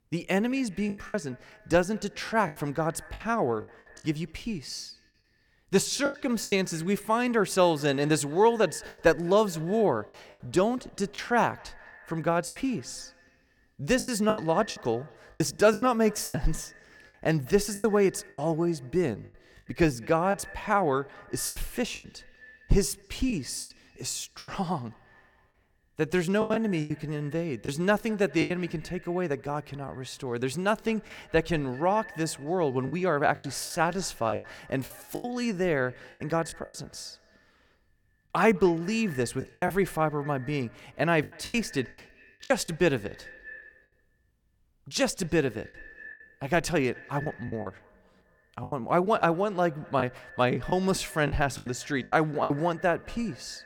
The enemy's being present doesn't detract from God's power to give you peace. The circumstances we find ourselves in, in this world that's, that loves war, don't detract from God's peace. This is not logical. This does not make sense. And this is the way it's always been because God's power is sufficient, His peace is strong. That there's no enemy who can invade. There's nothing that the enemy can take away that God cannot restore. There's nothing that can rock this world when we are actually satisfied and fully there in God's presence. I believe this with every fiber of my being, and I've tasted just a bit of it. Just a bit of it. I got to tell you, I want more. I want more. I want, I want, I want like, my, my homeless friend has on the streets. I, w- I want that peace.